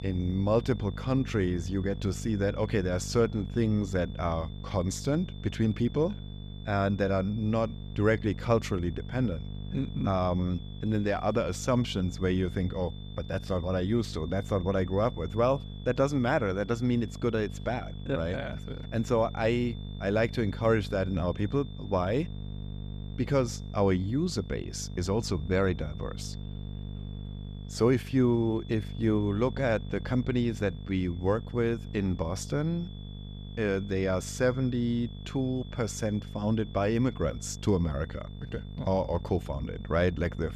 in multiple countries, you get to see that okay, there are certain things that are constant between people, and that are not directly culturally dependent. Mm-hmm. Um, and then there are other assumptions where you think, oh. But that's not what i used to that's not what i grew up with well that doesn't matter that doesn't mean it's good or it's bad yeah, right? Yeah, right and so i i like to encourage that in our people why because our user base is also very diverse so if you if you look at the companies that we work with in boston uh, they are seventy-two percent founded by immigrants to America, okay. or, or co-founded, right? Like the